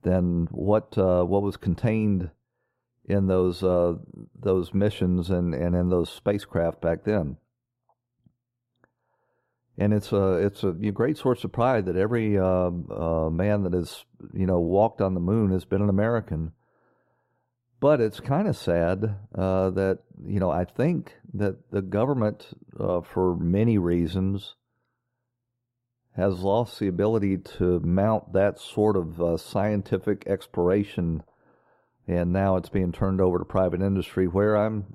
than what uh, what was contained in those uh, those missions and, and in those spacecraft back then. And it's a, it's a great source of pride that every uh, uh, man that has, you know, walked on the moon has been an American. But it's kind of sad uh, that, you know, I think that the government, uh, for many reasons, has lost the ability to mount that sort of uh, scientific exploration, and now it's being turned over to private industry, where I'm,